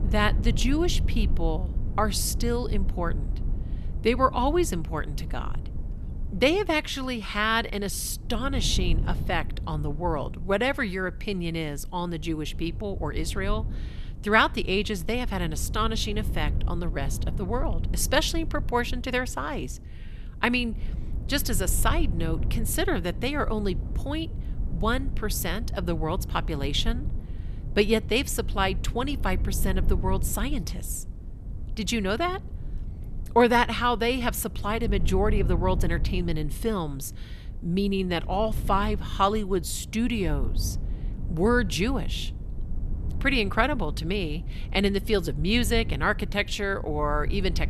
that the Jewish people are still important. They were always important to God. They have actually had an astonishing effect on the world, whatever your opinion is on the Jewish people or Israel. Throughout the ages they have had an astonishing effect on the rest of the world, especially in proportion to their size. I mean, just as a side note, consider that they are only 0.1% of the world's population, but yet they've supplied 25% of the world's scientists. Did you know that? Or that how they have supplied a majority of the world's entertainment and films, meaning that all 5 Hollywood studios were Jewish. Pretty incredible to me. And in the fields of music and architecture or even